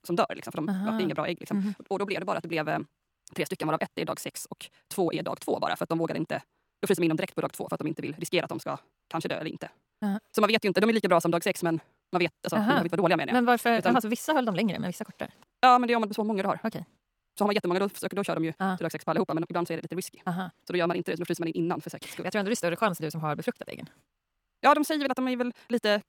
som dör. Liksom, för de, uh-huh. ja, det är inga bra ägg. Liksom. Mm-hmm. Och då blev det bara att det blev tre stycken varav ett är dag sex och två är dag två bara för att de vågar inte... Då fryser man in dem direkt på dag två för att de inte vill riskera att de ska kanske dö eller inte. Uh-huh. Så man vet ju inte. De är lika bra som dag sex men man vet... Alltså uh-huh. de behöver inte vara dåliga menar jag. Men varför... Utan, uh-huh. alltså vissa höll de längre med vissa korter Ja men det är om man... besvarar många du har. Okay. Så har man jättemånga då, då kör de ju uh-huh. till dag sex på allihopa men de, ibland så är det lite whisky. Uh-huh. Så då gör man inte det, utan då fryser man in innan för säkerhets skull. Jag tror ändå det är större chans du som har befruktat äggen. Ja, de säger väl att de är väl lite